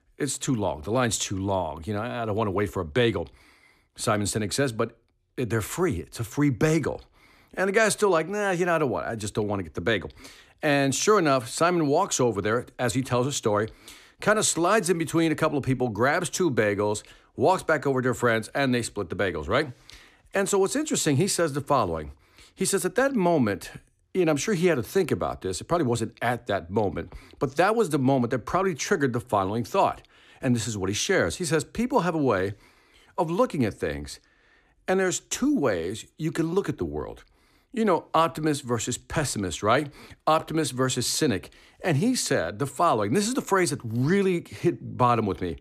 it's too long. The line's too long. You know, I don't want to wait for a bagel." Simon Sinek says, "But they're free. It's a free bagel." And the guy's still like, "Nah, you know, I don't want. It. I just don't want to get the bagel." And sure enough, Simon walks over there as he tells a story, kind of slides in between a couple of people, grabs two bagels, walks back over to their friends, and they split the bagels right. And so, what's interesting, he says the following. He says, "At that moment." And I'm sure he had to think about this. It probably wasn't at that moment, but that was the moment that probably triggered the following thought. And this is what he shares. He says, People have a way of looking at things. And there's two ways you can look at the world. You know, optimist versus pessimist, right? Optimist versus cynic. And he said the following this is the phrase that really hit bottom with me.